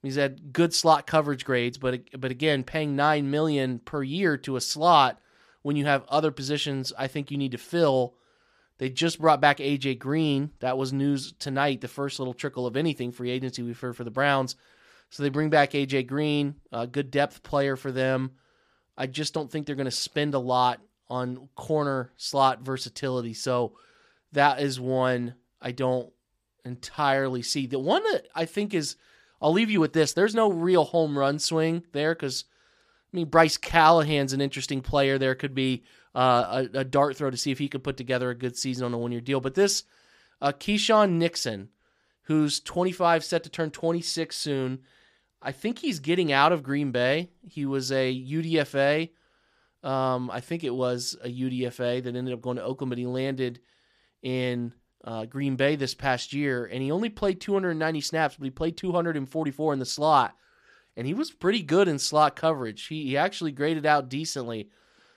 He's had good slot coverage grades, but but again, paying nine million per year to a slot when you have other positions, I think you need to fill. They just brought back AJ Green. That was news tonight. The first little trickle of anything free agency we've heard for the Browns. So they bring back AJ Green, a good depth player for them. I just don't think they're going to spend a lot on corner slot versatility. So that is one I don't entirely see. The one that I think is. I'll leave you with this. There's no real home run swing there because, I mean, Bryce Callahan's an interesting player. There could be uh, a, a dart throw to see if he could put together a good season on a one year deal. But this uh, Keyshawn Nixon, who's 25, set to turn 26 soon, I think he's getting out of Green Bay. He was a UDFA. Um, I think it was a UDFA that ended up going to Oakland, but he landed in. Uh, Green Bay this past year, and he only played 290 snaps, but he played 244 in the slot, and he was pretty good in slot coverage. He he actually graded out decently,